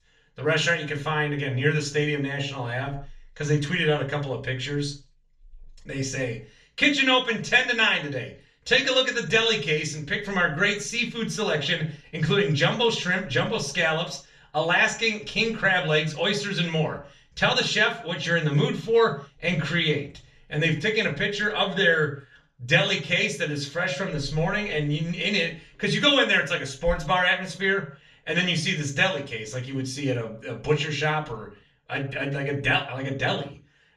the restaurant you can find again near the Stadium National Ave, because they tweeted out a couple of pictures. They say, Kitchen open 10 to 9 today. Take a look at the deli case and pick from our great seafood selection, including jumbo shrimp, jumbo scallops, Alaskan king crab legs, oysters, and more. Tell the chef what you're in the mood for and create. And they've taken a picture of their deli case that is fresh from this morning and in it cuz you go in there it's like a sports bar atmosphere and then you see this deli case like you would see at a, a butcher shop or a, a, like a deli, like a deli